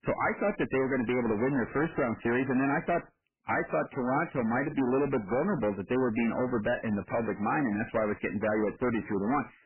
so I thought that they were going to be able to win their first round series, and then I thought. I thought Toronto might have be been a little bit vulnerable that they were being overbet in the public mind, and that's why I was getting value at 33 to 1.